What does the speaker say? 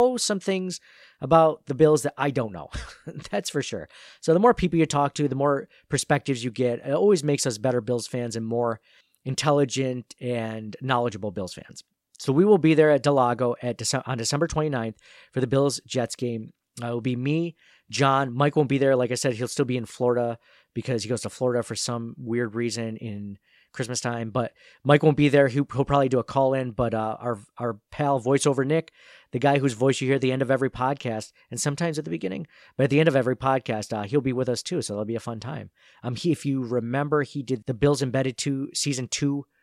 some things about the Bills that I don't know. That's for sure. So the more people you talk to, the more perspectives you get. It always makes us better Bills fans and more intelligent, and knowledgeable Bills fans. So we will be there at DeLago at Dece- on December 29th for the Bills-Jets game. It will be me, John. Mike won't be there. Like I said, he'll still be in Florida because he goes to Florida for some weird reason in... Christmas time, but Mike won't be there. He'll, he'll probably do a call in. But uh our our pal voice Over Nick, the guy whose voice you hear at the end of every podcast, and sometimes at the beginning, but at the end of every podcast, uh, he'll be with us too. So that'll be a fun time. Um, he if you remember, he did the Bills Embedded to season two